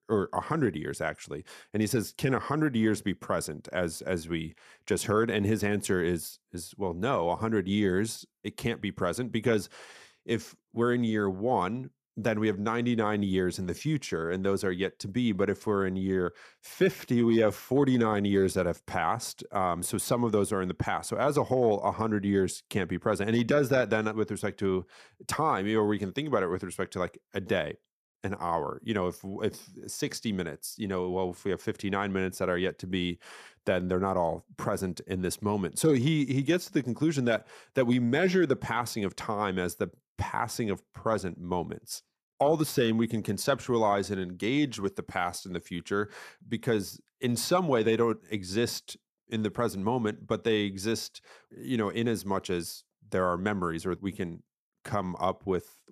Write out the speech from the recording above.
or a hundred years actually and he says, can a hundred years be present as as we just heard And his answer is is well no a hundred years it can't be present because if we're in year one, then we have 99 years in the future and those are yet to be. But if we're in year 50, we have 49 years that have passed. Um, so some of those are in the past. So as a whole, 100 years can't be present. And he does that then with respect to time, or you know, we can think about it with respect to like a day, an hour, you know, if, if 60 minutes, you know, well, if we have 59 minutes that are yet to be, then they're not all present in this moment. So he, he gets to the conclusion that, that we measure the passing of time as the passing of present moments. All the same, we can conceptualize and engage with the past and the future, because in some way they don't exist in the present moment, but they exist, you know, in as much as there are memories or we can come up with